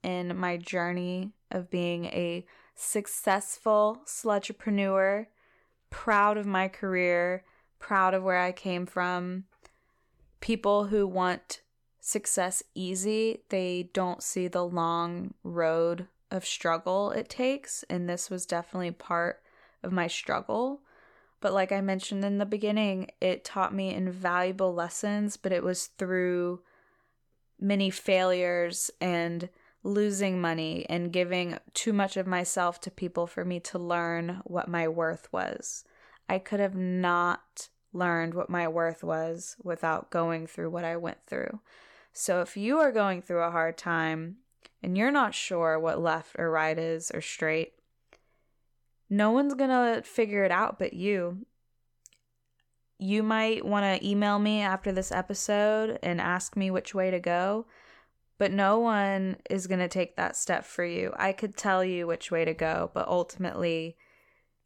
in my journey of being a successful sludgepreneur, proud of my career. Proud of where I came from. People who want success easy, they don't see the long road of struggle it takes. And this was definitely part of my struggle. But like I mentioned in the beginning, it taught me invaluable lessons, but it was through many failures and losing money and giving too much of myself to people for me to learn what my worth was. I could have not learned what my worth was without going through what I went through. So, if you are going through a hard time and you're not sure what left or right is or straight, no one's going to figure it out but you. You might want to email me after this episode and ask me which way to go, but no one is going to take that step for you. I could tell you which way to go, but ultimately,